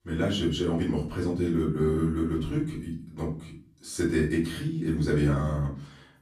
Mais là, j'ai, j'ai envie de me représenter le, le, le, le truc. Donc, c'était écrit et vous avez un